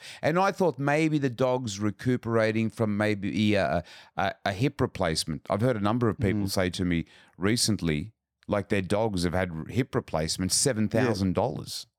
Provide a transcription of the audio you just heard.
and I thought maybe the dog's recuperating from maybe a, a, a hip replacement I've heard a number of people mm. say to me recently like their dogs have had hip replacements 7000 dollars